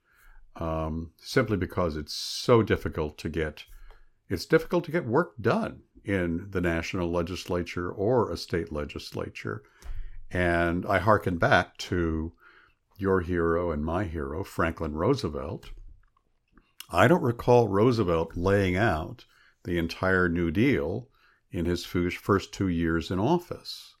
Um, simply because it's so difficult to get it's difficult to get work done in the national legislature or a state legislature. And I hearken back to your hero and my hero, Franklin Roosevelt. I don't recall Roosevelt laying out the entire New Deal in his first two years in office,